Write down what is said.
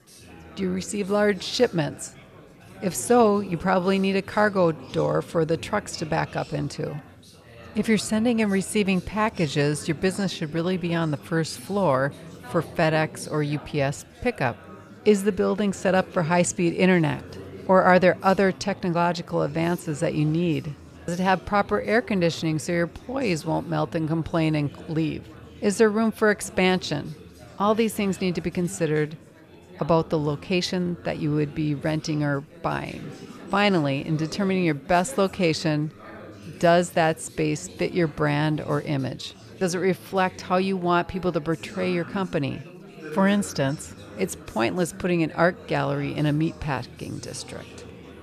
Do you receive large shipments? If so, you probably need a cargo door for the trucks to back up into. If you're sending and receiving packages, your business should really be on the first floor for FedEx or UPS pickup. Is the building set up for high-speed internet? Or are there other technological advances that you need? Does it have proper air conditioning so your employees won't melt and complain and leave? Is there room for expansion? All these things need to be considered about the location that you would be renting or buying. Finally, in determining your best location, does that space fit your brand or image? Does it reflect how you want people to portray your company? For instance, it's pointless putting an art gallery in a meatpacking district.